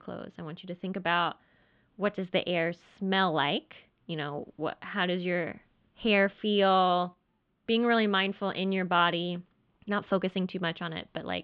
clothes? I want you to think about what does the air smell like. You know, what how does your hair feel? Being really mindful in your body, not focusing too much on it, but